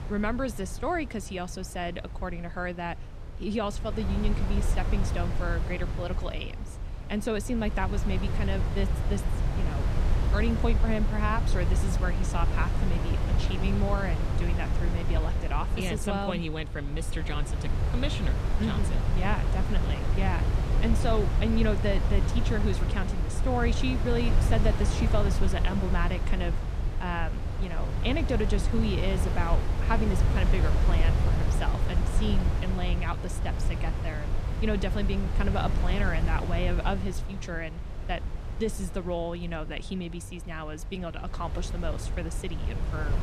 remembers this story cuz he also said according to her that he also felt the union could be a stepping stone for greater political aims and so it seemed like that was maybe kind of this this you know turning point for him perhaps or this is where he saw a path to maybe achieving more and doing that through maybe elected office Yeah, as at some well. point he went from mr johnson to commissioner johnson mm-hmm. yeah definitely yeah and so and you know the the teacher who's recounting the story she really said that this she felt this was an emblematic kind of um you know anecdote of just who he is about having this kind of bigger plan for himself and seeing and laying out the steps to get there and you know definitely being kind of a planner in that way of, of his future and that this is the role you know that he maybe sees now as being able to accomplish the most for the city and for